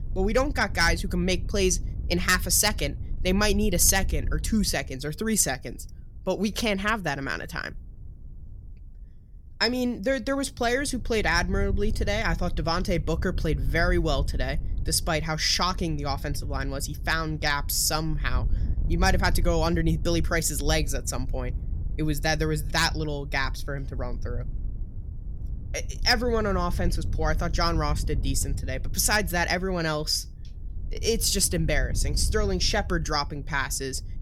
But we don't got guys who can make plays in half a second. They might need a second or two seconds or three seconds. But we can't have that amount of time. I mean, there there was players who played admirably today. I thought Devontae Booker played very well today, despite how shocking the offensive line was. He found gaps somehow. He might have had to go underneath Billy Price's legs at some point. It was that there was that little gaps for him to run through. Everyone on offense was poor. I thought John Ross did decent today, but besides that, everyone else, it's just embarrassing. Sterling Shepherd dropping passes,